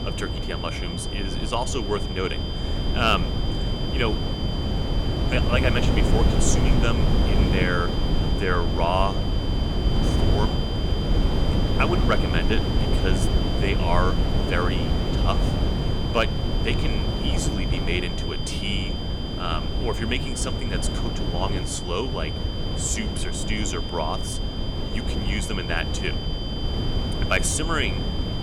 of turkey tail mushrooms is, is also worth noting. Um, you know, like I mentioned before, consuming them in their their raw form, I wouldn't recommend it because they are very tough. But they can easily be made into a tea, um, or if you're making something that's cooked long and slow, like soups or stews or broths. You can use them in that too, and by simmering